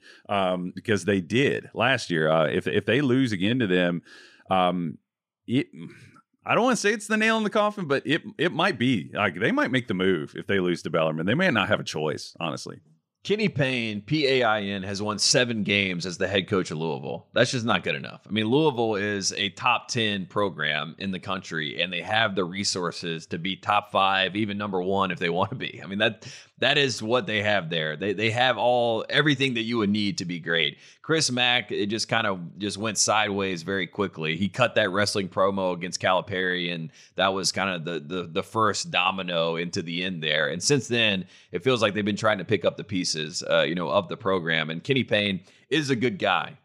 um because they did last year uh, if if they lose again to them um it I don't want to say it's the nail in the coffin, but it it might be. Like they might make the move if they lose to Ballerman. They may not have a choice, honestly. Kenny Payne, P A I N, has won seven games as the head coach of Louisville. That's just not good enough. I mean, Louisville is a top ten program in the country, and they have the resources to be top five, even number one, if they want to be. I mean that. That is what they have there. They, they have all everything that you would need to be great. Chris Mack, it just kind of just went sideways very quickly. He cut that wrestling promo against Calipari, and that was kind of the, the the first domino into the end there. And since then, it feels like they've been trying to pick up the pieces uh, you know, of the program. And Kenny Payne is a good guy